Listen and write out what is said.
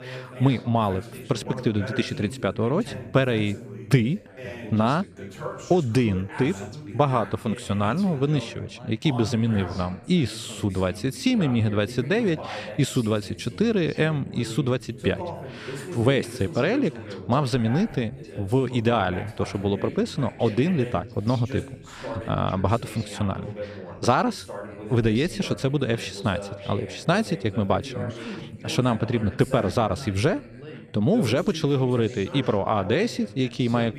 ми мали в перспективу до 2035 році перейти. На один тип багатофункціонального винищувача, який би замінив нам і Су-27, і Міг-29, і Су-24, м і Су-25, весь цей перелік мав замінити в ідеалі то, що було прописано, один літак одного типу багатофункціональний. Зараз видається, що це буде Ф-16, але F-16, як ми бачимо, що нам потрібно тепер зараз і вже. Тому вже почали говорити і про А-10, який має